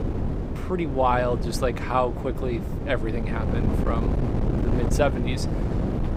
pretty wild, just like how quickly th- everything happened from mm-hmm. the mid '70s.